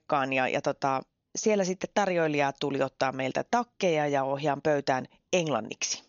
ja, ja tota, siellä sitten tarjoilija tuli ottaa meiltä takkeja ja ohjaan pöytään englanniksi.